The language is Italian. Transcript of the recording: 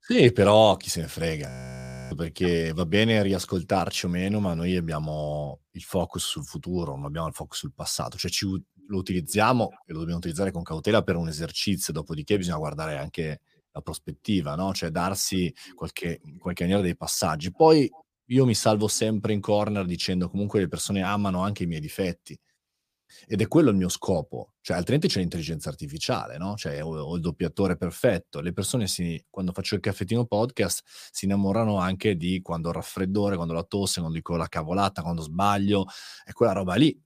Sì, però chi se ne frega, senso perché va bene riascoltarci o meno, ma noi abbiamo il focus sul futuro, non abbiamo il focus sul passato, cioè ci, lo utilizziamo e lo dobbiamo utilizzare con cautela per un esercizio, dopodiché bisogna guardare anche la prospettiva, no? Cioè darsi qualche, in qualche maniera dei passaggi. Poi io mi salvo sempre in corner dicendo comunque le persone amano anche i miei difetti, ed è quello il mio scopo, cioè, altrimenti c'è l'intelligenza artificiale, no? Cioè, ho il doppiatore perfetto. Le persone, si, quando faccio il caffettino podcast, si innamorano anche di quando ho raffreddore, quando la tosse, quando dico la cavolata, quando sbaglio, è quella roba lì.